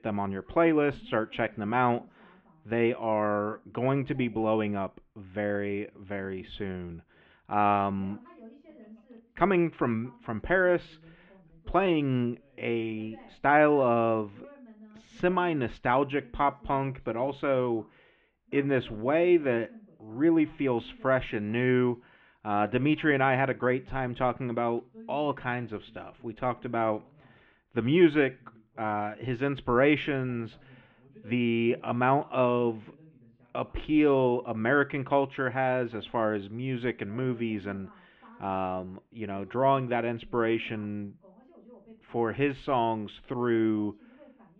them on your playlist, start checking them out. They are going to be blowing up very, very soon. Um... Coming from, from Paris, playing a style of semi nostalgic pop punk, but also in this way that really feels fresh and new. Uh, Dimitri and I had a great time talking about all kinds of stuff. We talked about the music, uh, his inspirations, the amount of appeal American culture has as far as music and movies and. Um, you know, drawing that inspiration for his songs through